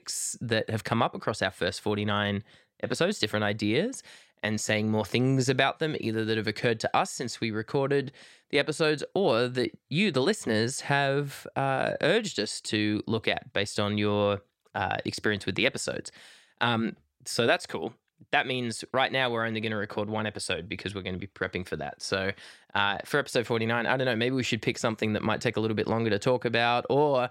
that have come up across our first 49 episodes, different ideas and saying more things about them either that have occurred to us since we recorded the episodes or that you the listeners have uh, urged us to look at based on your uh, experience with the episodes um, so that's cool that means right now we're only going to record one episode because we're going to be prepping for that so uh, for episode 49 i don't know maybe we should pick something that might take a little bit longer to talk about or